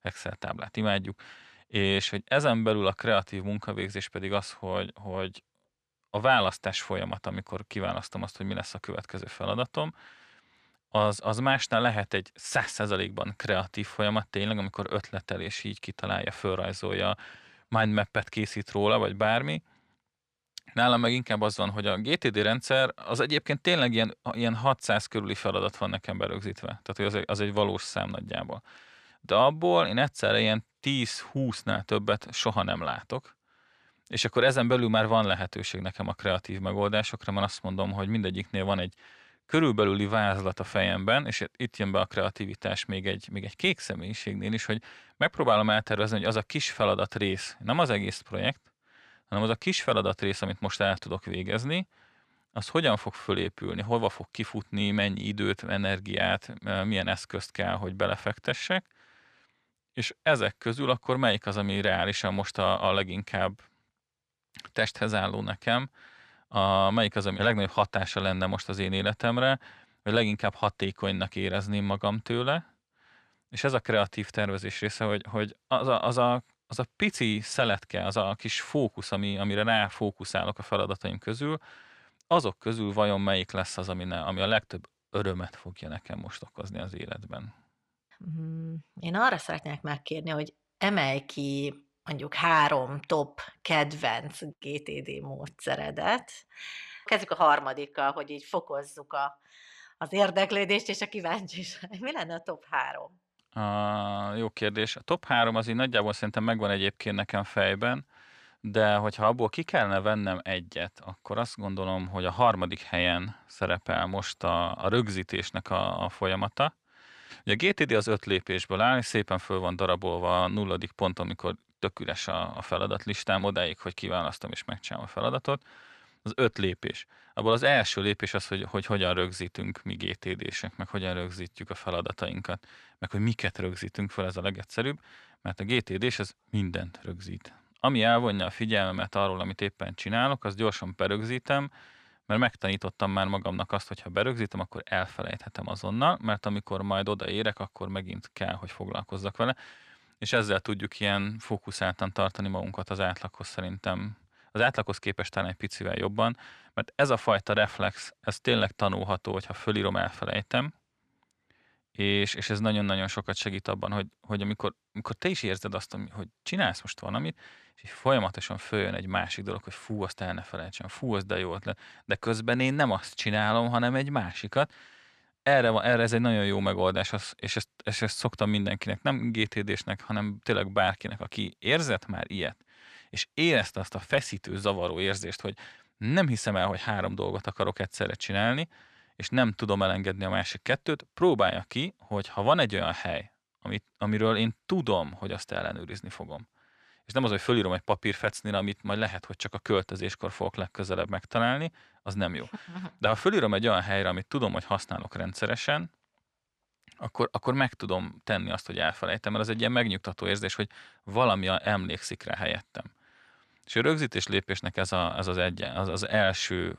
Excel táblát imádjuk. És hogy ezen belül a kreatív munkavégzés pedig az, hogy, hogy, a választás folyamat, amikor kiválasztom azt, hogy mi lesz a következő feladatom, az, az másnál lehet egy 100%-ban kreatív folyamat, tényleg, amikor ötletelés így kitalálja, fölrajzolja, mind et készít róla, vagy bármi. Nálam meg inkább az van, hogy a GTD rendszer, az egyébként tényleg ilyen, ilyen 600 körüli feladat van nekem berögzítve. Tehát, az egy, az egy valós szám nagyjából. De abból én egyszerre ilyen 10-20-nál többet soha nem látok és akkor ezen belül már van lehetőség nekem a kreatív megoldásokra, mert azt mondom, hogy mindegyiknél van egy körülbelüli vázlat a fejemben, és itt jön be a kreativitás még egy, még egy kék személyiségnél is, hogy megpróbálom eltervezni, hogy az a kis feladat rész, nem az egész projekt, hanem az a kis feladat rész, amit most el tudok végezni, az hogyan fog fölépülni, hova fog kifutni, mennyi időt, energiát, milyen eszközt kell, hogy belefektessek, és ezek közül akkor melyik az, ami reálisan most a, a leginkább testhez álló nekem, a, melyik az, ami a legnagyobb hatása lenne most az én életemre, hogy leginkább hatékonynak érezném magam tőle. És ez a kreatív tervezés része, hogy hogy az a, az a, az a pici szeletke, az a kis fókusz, ami, amire ráfókuszálok a feladataim közül, azok közül vajon melyik lesz az, ami, ne, ami a legtöbb örömet fogja nekem most okozni az életben. Én arra szeretnék megkérni, hogy emelj ki mondjuk három top kedvenc GTD módszeredet. Kezdjük a harmadikkal, hogy így fokozzuk a, az érdeklődést és a kíváncsisait. Mi lenne a top három? Jó kérdés. A top három az így nagyjából szerintem megvan egyébként nekem fejben, de hogyha abból ki kellene vennem egyet, akkor azt gondolom, hogy a harmadik helyen szerepel most a, a rögzítésnek a, a folyamata. Ugye a GTD az öt lépésből áll, és szépen föl van darabolva a nulladik pont amikor... Tökéres a feladatlistám odáig, hogy kiválasztom és megcsinálom a feladatot. Az öt lépés. Abból az első lépés az, hogy, hogy hogyan rögzítünk mi GTD-sek, meg hogyan rögzítjük a feladatainkat, meg hogy miket rögzítünk fel, ez a legegyszerűbb, mert a GTD-s az mindent rögzít. Ami elvonja a figyelmet arról, amit éppen csinálok, az gyorsan perögzítem, mert megtanítottam már magamnak azt, hogy ha berögzítem, akkor elfelejthetem azonnal, mert amikor majd odaérek, akkor megint kell, hogy foglalkozzak vele és ezzel tudjuk ilyen fókuszáltan tartani magunkat az átlaghoz szerintem. Az átlaghoz képest talán egy picivel jobban, mert ez a fajta reflex, ez tényleg tanulható, hogyha fölírom, elfelejtem, és, és ez nagyon-nagyon sokat segít abban, hogy, hogy amikor, amikor te is érzed azt, hogy csinálsz most valamit, és folyamatosan följön egy másik dolog, hogy fú, azt el ne felejtsen, fú, az de jó, de közben én nem azt csinálom, hanem egy másikat, erre, van, erre ez egy nagyon jó megoldás, és ezt, és ezt szoktam mindenkinek, nem GTD-snek, hanem tényleg bárkinek, aki érzett már ilyet, és érezte azt a feszítő, zavaró érzést, hogy nem hiszem el, hogy három dolgot akarok egyszerre csinálni, és nem tudom elengedni a másik kettőt, próbálja ki, hogy ha van egy olyan hely, amit amiről én tudom, hogy azt ellenőrizni fogom, és nem az, hogy fölírom egy papírfecnél, amit majd lehet, hogy csak a költözéskor fogok legközelebb megtalálni, az nem jó. De ha fölírom egy olyan helyre, amit tudom, hogy használok rendszeresen, akkor, akkor meg tudom tenni azt, hogy elfelejtem, mert az egy ilyen megnyugtató érzés, hogy valami emlékszik rá helyettem. És a rögzítés lépésnek ez, a, az, az egyen az, az, első